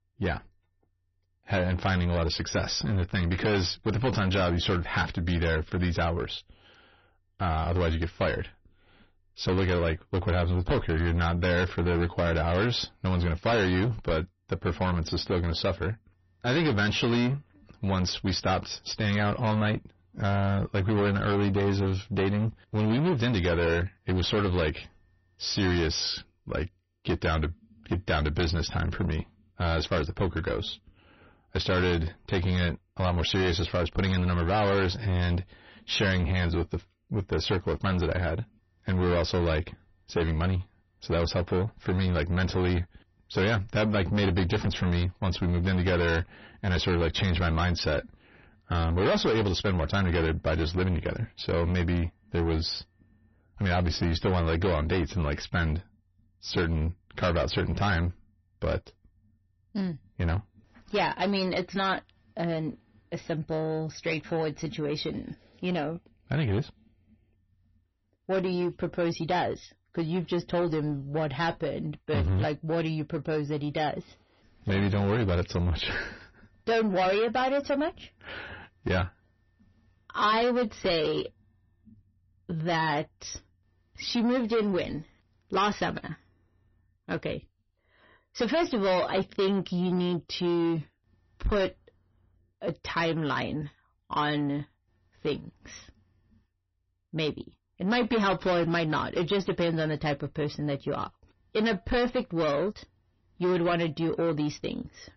yeah ha- and finding a lot of success in the thing because with a full-time job you sort of have to be there for these hours uh, otherwise, you get fired. So look at it, like look what happens with poker. You're not there for the required hours. No one's going to fire you, but the performance is still going to suffer. I think eventually, once we stopped staying out all night, uh, like we were in the early days of dating, when we moved in together, it was sort of like serious, like get down to get down to business time for me uh, as far as the poker goes. I started taking it a lot more serious as far as putting in the number of hours and sharing hands with the f- with the circle of friends that I had and we were also like saving money so that was helpful for me like mentally so yeah that like made a big difference for me once we moved in together and I sort of like changed my mindset um we were also able to spend more time together by just living together so maybe there was i mean obviously you still want to like go on dates and like spend certain carve out certain time but mm. you know yeah i mean it's not an a simple straightforward situation you know i think it is what do you propose he does? Because you've just told him what happened, but mm-hmm. like, what do you propose that he does? So, Maybe don't worry about it so much. don't worry about it so much? Yeah. I would say that she moved in when? Last summer. Okay. So, first of all, I think you need to put a timeline on things. Maybe. It might be helpful it might not. It just depends on the type of person that you are. In a perfect world, you would want to do all these things,